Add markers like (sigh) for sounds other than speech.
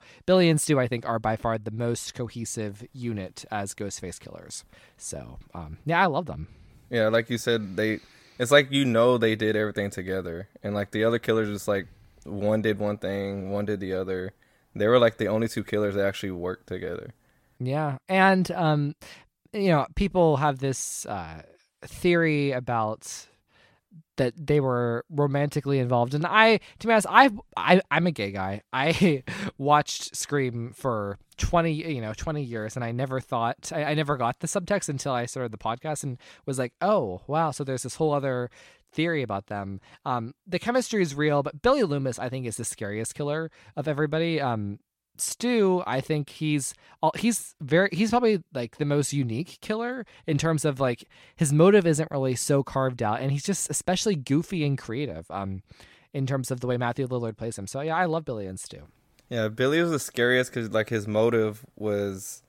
Billy and Stu, I think, are by far the most cohesive unit as Ghostface killers so um, yeah i love them yeah like you said they it's like you know they did everything together and like the other killers is like one did one thing one did the other they were like the only two killers that actually worked together yeah and um, you know people have this uh, theory about that they were romantically involved and i to be honest I've, i i'm a gay guy i (laughs) watched scream for 20, you know, 20 years, and I never thought, I, I never got the subtext until I started the podcast and was like, oh, wow. So there's this whole other theory about them. Um, the chemistry is real, but Billy Loomis, I think, is the scariest killer of everybody. Um, Stu, I think he's all, he's very, he's probably like the most unique killer in terms of like his motive isn't really so carved out, and he's just especially goofy and creative um, in terms of the way Matthew Lillard plays him. So yeah, I love Billy and Stu. Yeah, Billy was the scariest because like his motive was,